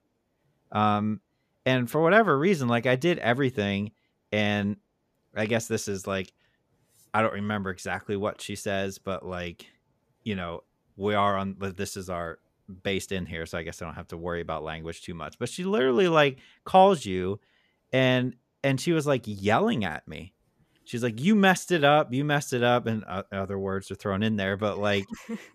Um, and for whatever reason, like I did everything, and I guess this is like I don't remember exactly what she says, but like you know we are on, but this is our based in here, so I guess I don't have to worry about language too much. But she literally like calls you, and and she was like yelling at me. She's like, you messed it up. You messed it up. And other words are thrown in there, but like,